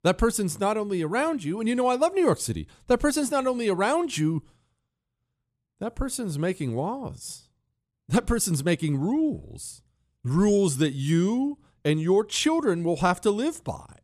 That person's not only around you, and you know, I love New York City. That person's not only around you, that person's making laws. That person's making rules. Rules that you and your children will have to live by.